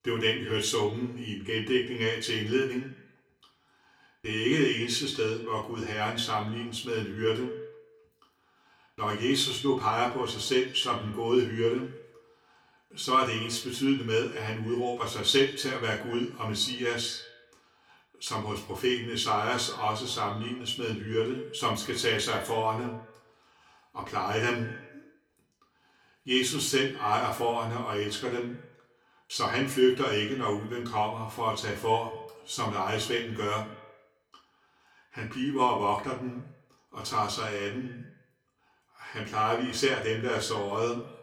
Det var den, vi hørte sungen i en gendækning af til indledning. Det er ikke det eneste sted, hvor Gud Herren sammenlignes med en hyrde. Når Jesus nu peger på sig selv som en gode hyrde, så er det ens betydende med, at han udråber sig selv til at være Gud og Messias som hos profeten Esajas også sammenlignes med en hyrde, som skal tage sig af forerne og pleje dem. Jesus selv ejer forerne og elsker dem, så han flygter ikke, når ulven kommer for at tage for, som lejesvennen gør. Han bliver og vogter den og tager sig af dem. Han plejer vi især dem, der er sårede.